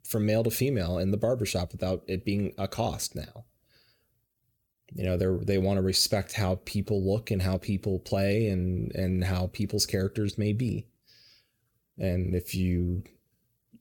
from male to female in the barbershop without it being a cost now you know they're, they they want to respect how people look and how people play and and how people's characters may be and if you